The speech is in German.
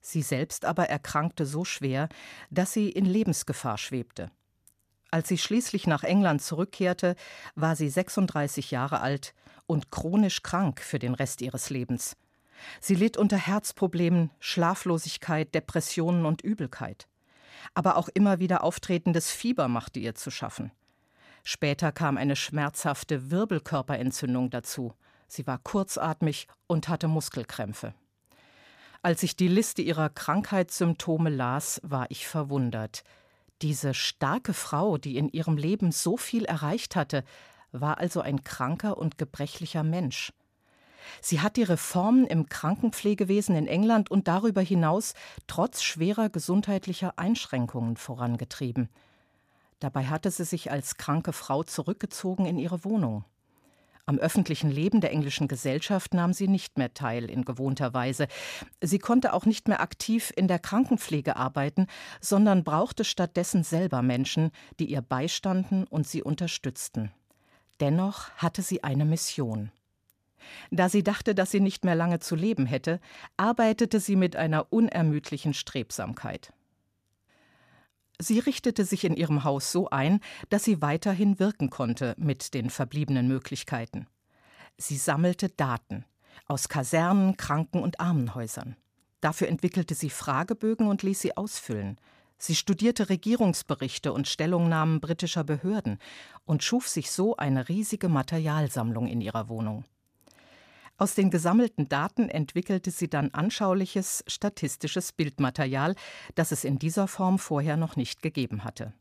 Sie selbst aber erkrankte so schwer, dass sie in Lebensgefahr schwebte. Als sie schließlich nach England zurückkehrte, war sie 36 Jahre alt und chronisch krank für den Rest ihres Lebens. Sie litt unter Herzproblemen, Schlaflosigkeit, Depressionen und Übelkeit. Aber auch immer wieder auftretendes Fieber machte ihr zu schaffen. Später kam eine schmerzhafte Wirbelkörperentzündung dazu. Sie war kurzatmig und hatte Muskelkrämpfe. Als ich die Liste ihrer Krankheitssymptome las, war ich verwundert. Diese starke Frau, die in ihrem Leben so viel erreicht hatte, war also ein kranker und gebrechlicher Mensch. Sie hat die Reformen im Krankenpflegewesen in England und darüber hinaus trotz schwerer gesundheitlicher Einschränkungen vorangetrieben. Dabei hatte sie sich als kranke Frau zurückgezogen in ihre Wohnung. Am öffentlichen Leben der englischen Gesellschaft nahm sie nicht mehr teil in gewohnter Weise. Sie konnte auch nicht mehr aktiv in der Krankenpflege arbeiten, sondern brauchte stattdessen selber Menschen, die ihr beistanden und sie unterstützten. Dennoch hatte sie eine Mission. Da sie dachte, dass sie nicht mehr lange zu leben hätte, arbeitete sie mit einer unermüdlichen Strebsamkeit. Sie richtete sich in ihrem Haus so ein, dass sie weiterhin wirken konnte mit den verbliebenen Möglichkeiten. Sie sammelte Daten aus Kasernen, Kranken- und Armenhäusern. Dafür entwickelte sie Fragebögen und ließ sie ausfüllen. Sie studierte Regierungsberichte und Stellungnahmen britischer Behörden und schuf sich so eine riesige Materialsammlung in ihrer Wohnung. Aus den gesammelten Daten entwickelte sie dann anschauliches statistisches Bildmaterial, das es in dieser Form vorher noch nicht gegeben hatte.